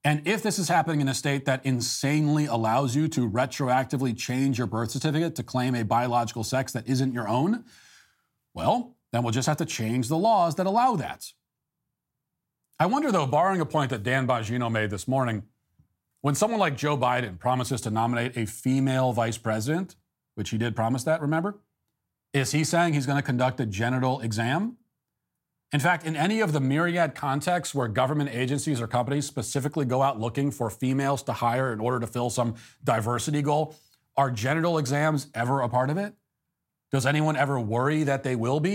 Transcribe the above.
And if this is happening in a state that insanely allows you to retroactively change your birth certificate to claim a biological sex that isn't your own, well, then we'll just have to change the laws that allow that. I wonder, though, borrowing a point that Dan Bagino made this morning, when someone like Joe Biden promises to nominate a female vice president, which he did promise that, remember? Is he saying he's going to conduct a genital exam? In fact, in any of the myriad contexts where government agencies or companies specifically go out looking for females to hire in order to fill some diversity goal, are genital exams ever a part of it? Does anyone ever worry that they will be?